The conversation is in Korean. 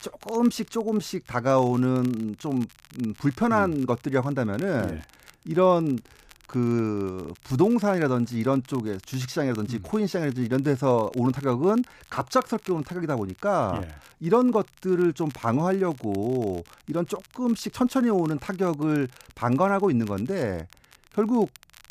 조금씩 조금씩 다가오는 좀 불편한 음. 것들이라고 한다면은 네. 이런 그 부동산이라든지 이런 쪽에 주식시장이라든지 음. 코인시장이라든지 이런 데서 오는 타격은 갑작스럽게 오는 타격이다 보니까 예. 이런 것들을 좀 방어하려고 이런 조금씩 천천히 오는 타격을 방관하고 있는 건데 결국